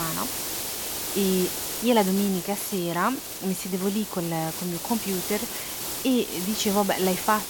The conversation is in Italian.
e io la domenica sera mi sedevo lì col, col mio computer e dicevo, beh, l'hai